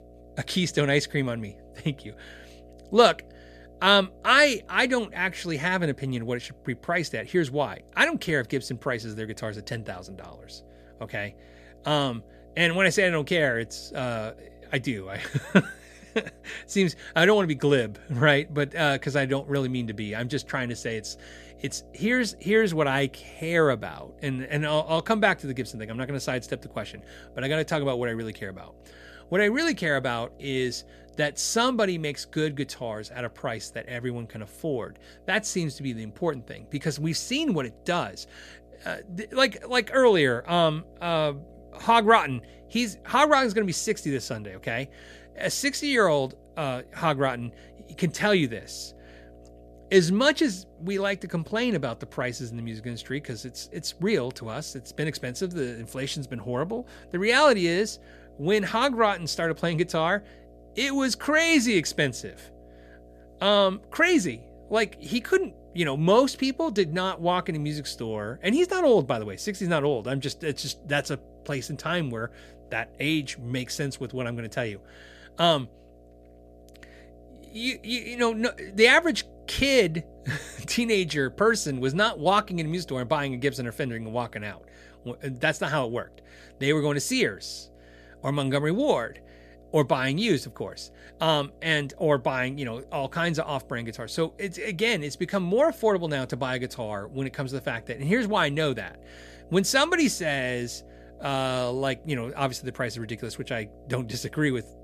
a Keystone ice cream on me. Thank you. Look." Um, I, I don't actually have an opinion of what it should be priced at. Here's why I don't care if Gibson prices, their guitars at $10,000. Okay. Um, and when I say I don't care, it's, uh, I do, I it seems, I don't want to be glib, right. But, uh, cause I don't really mean to be, I'm just trying to say it's, it's here's, here's what I care about. And, and I'll, I'll come back to the Gibson thing. I'm not going to sidestep the question, but I got to talk about what I really care about. What I really care about is that somebody makes good guitars at a price that everyone can afford. That seems to be the important thing because we've seen what it does. Uh, th- like like earlier, um, uh, Hog Rotten. He's Hog Rotten is going to be sixty this Sunday. Okay, a sixty year old uh, Hog Rotten can tell you this. As much as we like to complain about the prices in the music industry because it's it's real to us, it's been expensive. The inflation's been horrible. The reality is. When hog Rotten started playing guitar, it was crazy expensive. Um crazy. Like he couldn't, you know, most people did not walk in a music store and he's not old by the way. 60s not old. I'm just it's just that's a place in time where that age makes sense with what I'm going to tell you. Um you you, you know no, the average kid, teenager, person was not walking in a music store and buying a Gibson or Fender and walking out. That's not how it worked. They were going to Sears or Montgomery Ward, or buying used, of course, um, and or buying, you know, all kinds of off-brand guitars. So it's, again, it's become more affordable now to buy a guitar when it comes to the fact that, and here's why I know that. When somebody says, uh, like, you know, obviously the price is ridiculous, which I don't disagree with